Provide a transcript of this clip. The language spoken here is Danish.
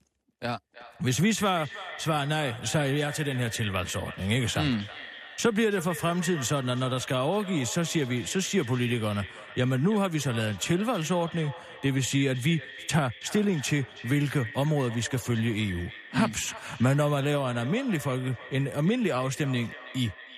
Ja. Hvis vi svarer, svarer nej, så er jeg til den her tilvalgsordning, ikke sant? Så bliver det for fremtiden sådan, at når der skal overgives, så siger, vi, så siger politikerne, jamen nu har vi så lavet en tilvalgsordning, det vil sige, at vi tager stilling til, hvilke områder vi skal følge EU. Haps! Mm. Men når man laver en almindelig folke, en almindelig afstemning i